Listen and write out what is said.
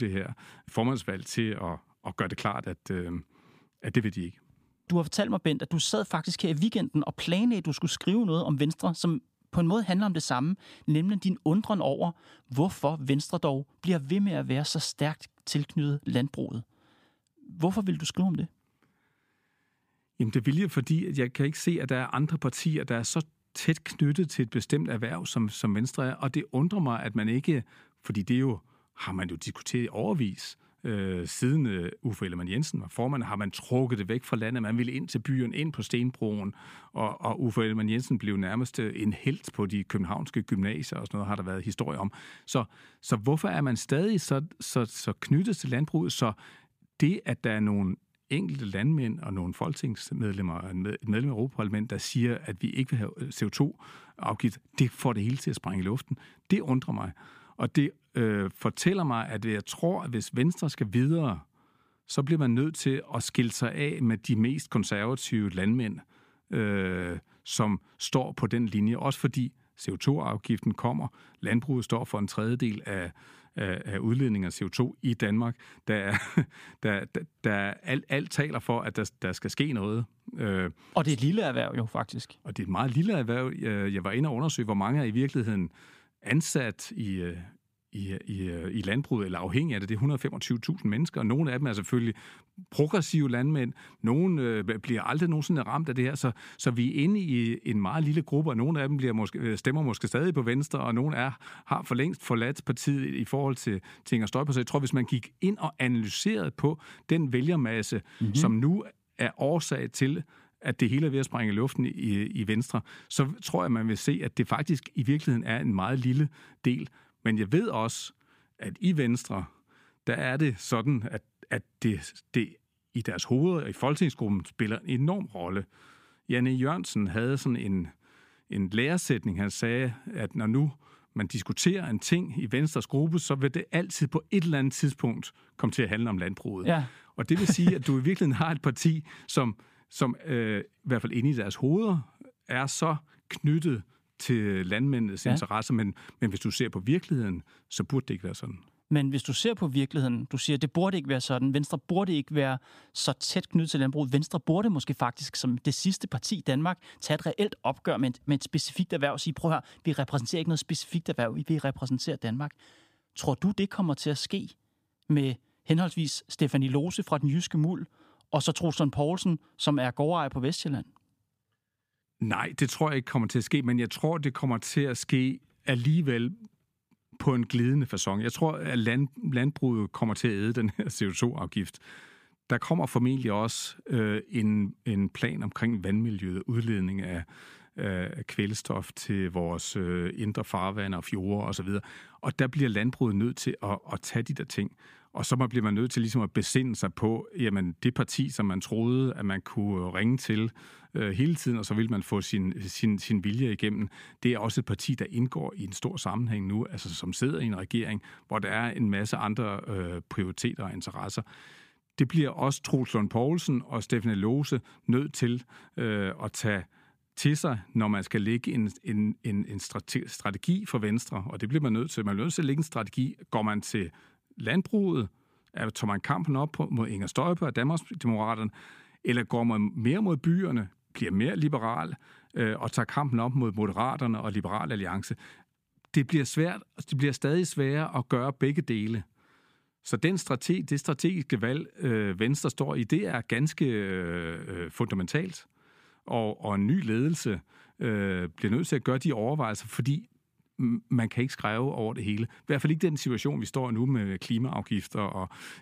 her formandsvalg til at, at gøre det klart, at, øh, at det vil de ikke. Du har fortalt mig, Bent, at du sad faktisk her i weekenden og planede, at du skulle skrive noget om Venstre, som på en måde handler om det samme, nemlig din undren over, hvorfor Venstre dog bliver ved med at være så stærkt tilknyttet landbruget. Hvorfor vil du skrive om det? Jamen det vil jeg, fordi jeg kan ikke se, at der er andre partier, der er så tæt knyttet til et bestemt erhverv, som, som Venstre er. Og det undrer mig, at man ikke, fordi det jo har man jo diskuteret overvis øh, siden øh, Uffe Ellemann Jensen var formand, har man trukket det væk fra landet, man ville ind til byen, ind på Stenbroen, og, og Uffe Ellermann Jensen blev nærmest en helt på de københavnske gymnasier, og sådan noget har der været historie om. Så, så, hvorfor er man stadig så, så, så knyttet til landbruget, så det, at der er nogle Enkelte landmænd og nogle folketingsmedlemmer og medlemmer af Europaparlament, der siger, at vi ikke vil have CO2-afgift, det får det hele til at sprænge i luften. Det undrer mig. Og det øh, fortæller mig, at jeg tror, at hvis Venstre skal videre, så bliver man nødt til at skille sig af med de mest konservative landmænd, øh, som står på den linje. Også fordi CO2-afgiften kommer. Landbruget står for en tredjedel af, af, af udledning af CO2 i Danmark. Der er der, der, al, alt taler for, at der, der skal ske noget. Og det er et lille erhverv jo faktisk. Og det er et meget lille erhverv. Jeg var inde og undersøge, hvor mange er i virkeligheden ansat i... I, i, i landbruget eller afhængig af det. Det er 125.000 mennesker, og nogle af dem er selvfølgelig progressive landmænd. Nogle øh, bliver aldrig nogensinde ramt af det her. Så, så vi er inde i en meget lille gruppe, og nogle af dem bliver, måske, stemmer måske stadig på venstre, og nogle er har for længst forladt partiet i forhold til ting og støj Så jeg tror, hvis man gik ind og analyserede på den vælgermasse, mm-hmm. som nu er årsag til, at det hele er ved at sprænge i i venstre, så tror jeg, man vil se, at det faktisk i virkeligheden er en meget lille del. Men jeg ved også, at i Venstre, der er det sådan, at, at det, det i deres hoveder og i folketingsgruppen spiller en enorm rolle. Janne Jørgensen havde sådan en, en læresætning, han sagde, at når nu man diskuterer en ting i Venstres gruppe, så vil det altid på et eller andet tidspunkt komme til at handle om landbruget. Ja. Og det vil sige, at du i virkeligheden har et parti, som, som øh, i hvert fald inde i deres hoveder er så knyttet, til landmændenes ja. interesse, men, men hvis du ser på virkeligheden, så burde det ikke være sådan. Men hvis du ser på virkeligheden, du siger, det burde ikke være sådan. Venstre burde ikke være så tæt knyttet til landbruget. Venstre burde måske faktisk, som det sidste parti i Danmark, tage et reelt opgør med et, med et specifikt erhverv og sige, prøv her. Vi repræsenterer ikke noget specifikt erhverv, vi repræsenterer Danmark. Tror du, det kommer til at ske med henholdsvis Stefanie Lose fra den jyske Muld, og så sådan Poulsen, som er gårdejer på Vestjylland? Nej, det tror jeg ikke kommer til at ske, men jeg tror, det kommer til at ske alligevel på en glidende façon. Jeg tror, at land, landbruget kommer til at æde den her CO2-afgift. Der kommer formentlig også øh, en, en plan omkring vandmiljøet udledning af. Af kvælstof til vores øh, indre farvande og fjorder osv. Og, og der bliver landbruget nødt til at, at tage de der ting. Og så bliver man nødt til ligesom at besinde sig på, jamen, det parti, som man troede, at man kunne ringe til øh, hele tiden, og så ville man få sin, sin, sin vilje igennem, det er også et parti, der indgår i en stor sammenhæng nu, altså som sidder i en regering, hvor der er en masse andre øh, prioriteter og interesser. Det bliver også Lund Poulsen og Stefan Lose nødt til øh, at tage til sig, når man skal lægge en, en, en, en strategi for Venstre. Og det bliver man nødt til. Man bliver nødt til at lægge en strategi. Går man til landbruget, eller tager man kampen op mod Inger Støjbøger, Danmarksdemokraterne, eller går man mere mod byerne, bliver mere liberal, øh, og tager kampen op mod Moderaterne og Liberal Alliance. Det bliver, svært, det bliver stadig sværere at gøre begge dele. Så den strategi, det strategiske valg, øh, Venstre står i, det er ganske øh, fundamentalt. Og, og en ny ledelse øh, bliver nødt til at gøre de overvejelser, fordi man kan ikke skrive over det hele. I hvert fald ikke den situation, vi står nu med klimaafgifter og,